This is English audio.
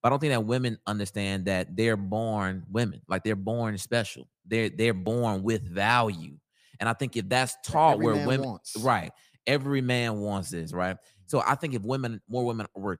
I don't think that women understand that they're born women, like they're born special. They're they're born with value. And I think if that's taught, like where women, wants. right, every man wants this, right. So I think if women, more women were